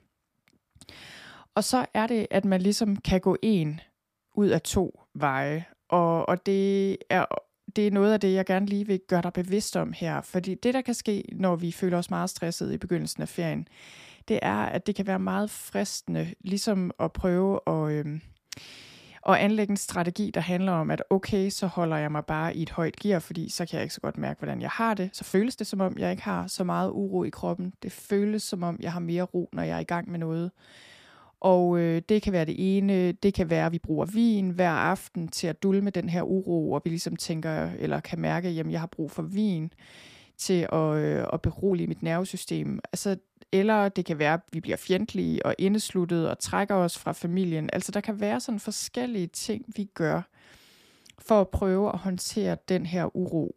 Og så er det, at man ligesom kan gå en ud af to veje, og, og det, er, det er noget af det, jeg gerne lige vil gøre dig bevidst om her. Fordi det, der kan ske, når vi føler os meget stressede i begyndelsen af ferien, det er, at det kan være meget fristende, ligesom at prøve at. Øh, og en strategi, der handler om, at okay, så holder jeg mig bare i et højt gear, fordi så kan jeg ikke så godt mærke, hvordan jeg har det. Så føles det som om, jeg ikke har så meget uro i kroppen. Det føles som om, jeg har mere ro, når jeg er i gang med noget. Og det kan være det ene. Det kan være, at vi bruger vin hver aften til at dulme den her uro, og vi ligesom tænker, eller kan mærke, at jeg har brug for vin til at berolige mit nervesystem. Altså, eller det kan være, at vi bliver fjendtlige og indesluttede og trækker os fra familien. Altså der kan være sådan forskellige ting, vi gør for at prøve at håndtere den her uro,